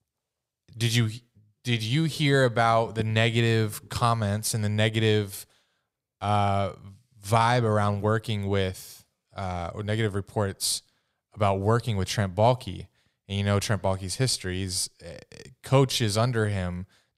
"Did you did you hear about the negative comments and the negative?" Uh, Vibe around working with uh, or negative reports about working with Trent balky and you know Trent balkys history. Uh, coaches under him